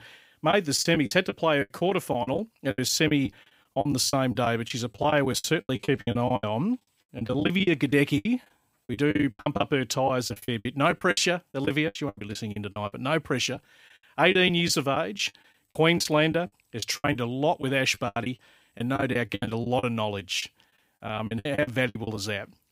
made the semis, had to play her quarterfinal final and her semi on the same day, but she's a player we're certainly keeping an eye on. And Olivia Gadecki, we do pump up her tyres a fair bit. No pressure, Olivia. She won't be listening in tonight, but no pressure. 18 years of age, Queenslander, has trained a lot with Ash Barty and no doubt gained a lot of knowledge. Um, and how valuable is that,